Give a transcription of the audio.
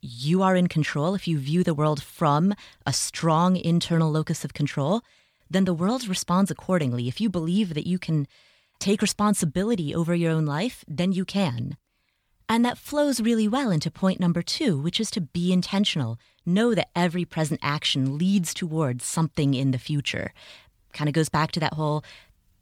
you are in control, if you view the world from a strong internal locus of control, then the world responds accordingly. If you believe that you can take responsibility over your own life, then you can. And that flows really well into point number two, which is to be intentional. Know that every present action leads towards something in the future. Kind of goes back to that whole